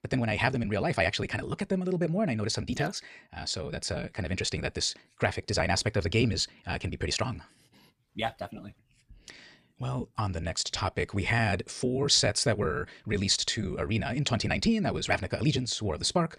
but then when i have them in real life i actually kind of look at them a little bit more and i notice some details yeah. uh, so that's uh, kind of interesting that this Graphic design aspect of the game is uh, can be pretty strong. Yeah, definitely. Well, on the next topic, we had four sets that were released to Arena in 2019. That was Ravnica Allegiance, War of the Spark,